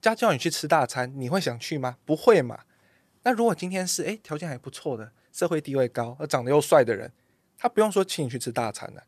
叫,叫你去吃大餐，你会想去吗？不会嘛。那如果今天是哎、欸、条件还不错的，社会地位高，而长得又帅的人，他不用说请你去吃大餐